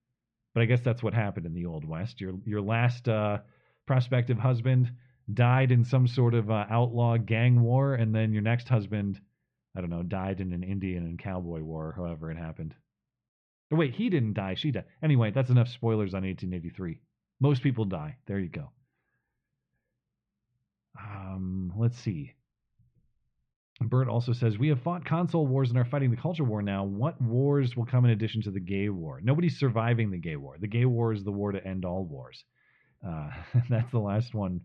I guess that's what happened in the old west. Your your last uh prospective husband died in some sort of uh, outlaw gang war and then your next husband, I don't know, died in an Indian and cowboy war, or however it happened. Oh wait, he didn't die, she did. Anyway, that's enough spoilers on 1883. Most people die. There you go. Um, let's see. Bert also says we have fought console wars and are fighting the culture war now. What wars will come in addition to the gay war? Nobody's surviving the gay war. The gay war is the war to end all wars. Uh, that's the last one.